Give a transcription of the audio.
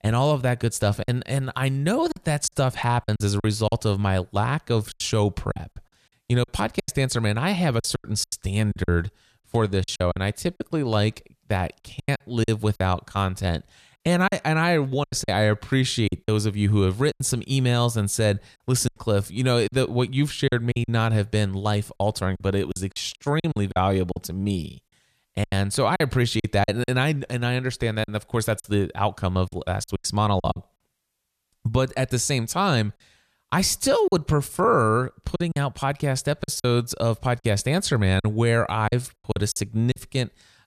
and all of that good stuff and and I know that that stuff happens as a result of my lack of show prep. You know, podcast answer man, I have a certain standard for this show and I typically like that can't live without content and i, and I want to say i appreciate those of you who have written some emails and said listen cliff you know the, what you've shared may not have been life altering but it was extremely valuable to me and so i appreciate that and I, and I understand that and of course that's the outcome of last week's monologue but at the same time i still would prefer putting out podcast episodes of podcast answer man where i've put a significant